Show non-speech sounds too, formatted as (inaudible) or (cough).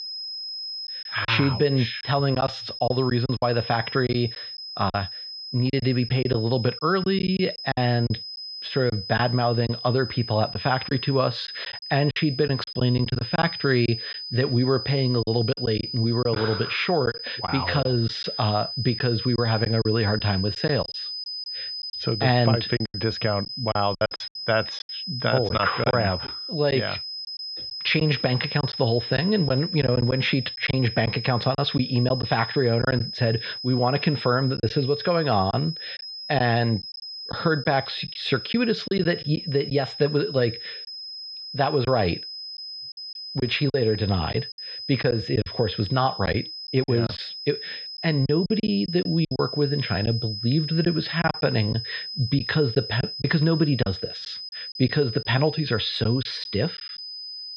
She'd been telling us all the reasons why the factory uh, needed to be paid a little bit early and Sort of bad mouthing other people at the factory to us, and she'd been explaining to the factory that we were paying a little bit late and we were a little (sighs) bit short wow. because uh, because we were having a really hard time with sales. So the five finger discount. Wow, that's that's that's Holy not crap. good. Like yeah. change bank accounts, the whole thing. And when you know, and when she changed bank accounts on us, we emailed the factory owner and said we want to confirm that this is what's going on, and heard back circuitously that he, that yes, that was like, that was right. Which he later denied because it of course was not right. It was, yeah. it, and nobody that we work with in China believed that it was happening because the, because nobody does this because the penalties are so stiff.